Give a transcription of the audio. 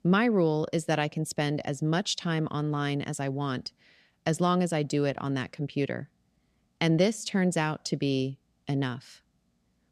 My rule is that I can spend as much time online as I want, as long as I do it on that computer. And this turns out to be enough.